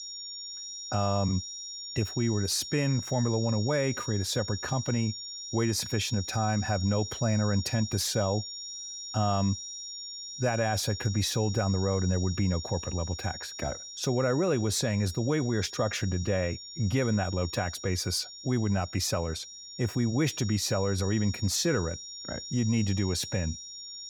Um, if we were to spin Formula One away, create a separate company, wait a sufficient of time, have no plan or intent to sell, um, that asset could be sold down the road, and there would be no corporate level tax. Got it. So what I really was saying is the way we are structured today, given that low tax basis, we would not be sellers. If we wish to be sellers or even consider it, right. you'd need to do a spin.